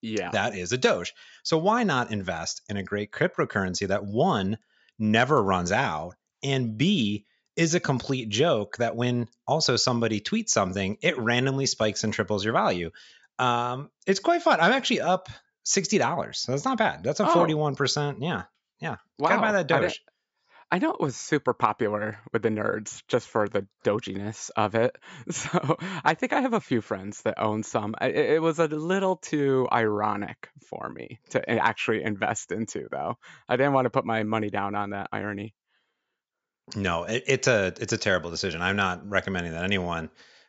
yeah. That is a doge. So why not invest in a great cryptocurrency that one never runs out and B is a complete joke that when also somebody tweets something it randomly spikes and triples your value. Um it's quite fun. I'm actually up $60. So that's not bad. That's a oh. 41%. Yeah. Yeah. Wow. Got buy that doge. I did- I know it was super popular with the nerds just for the doginess of it. So I think I have a few friends that own some. It was a little too ironic for me to actually invest into though. I didn't want to put my money down on that irony. No, it's a, it's a terrible decision. I'm not recommending that anyone